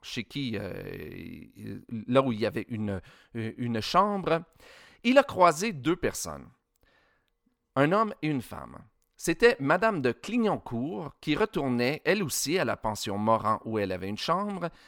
chez qui euh, il, là où il y avait une, une chambre, il a croisé deux personnes, un homme et une femme. C'était Madame de Clignancourt qui retournait, elle aussi, à la pension Moran où elle avait une chambre,